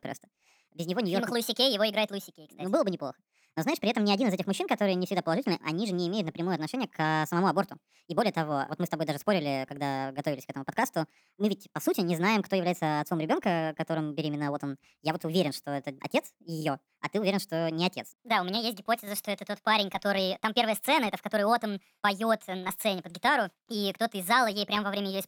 просто. Без него Нью-Йорк... В фильмах Луиси Кей его играет Луиси Кей, кстати. Ну, было бы неплохо. Но знаешь, при этом ни один из этих мужчин, которые не всегда положительны, они же не имеют напрямую отношения к самому аборту. И более того, вот мы с тобой даже спорили, когда готовились к этому подкасту, мы ведь, по сути, не знаем, кто является отцом ребенка, которым беременна, вот он. Я вот уверен, что это отец ее, а ты уверен, что не отец. Да, у меня есть гипотеза, что это тот парень, который... Там первая сцена, это в которой Отом поет на сцене под гитару, и кто-то из зала ей прямо во время ее